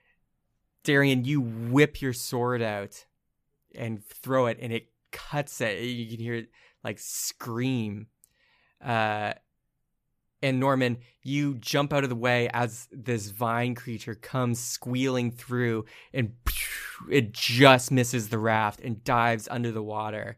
darian you whip your sword out and throw it and it cuts it you can hear it like scream uh and norman you jump out of the way as this vine creature comes squealing through and it just misses the raft and dives under the water